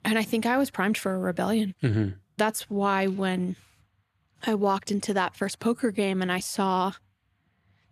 and i think i was primed for a rebellion mm-hmm. that's why when i walked into that first poker game and i saw